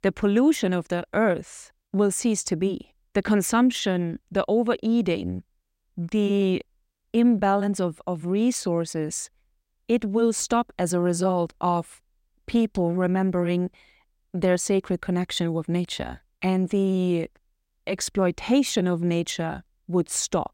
the pollution of the earth will cease to be. The consumption, the overeating, the Imbalance of, of resources, it will stop as a result of people remembering their sacred connection with nature. And the exploitation of nature would stop.